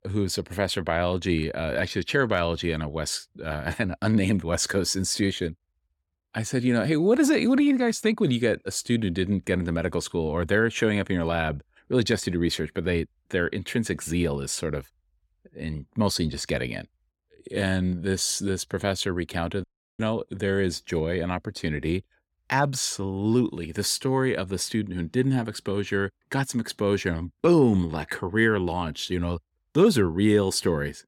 who's a professor of biology uh, actually a chair of biology in a west, uh, an unnamed west coast institution i said you know hey what is it? what do you guys think when you get a student who didn't get into medical school or they're showing up in your lab really just to do research but they their intrinsic zeal is sort of and mostly, just getting in. And this this professor recounted you know there is joy and opportunity. Absolutely, the story of the student who didn't have exposure got some exposure and boom, like career launched. You know, those are real stories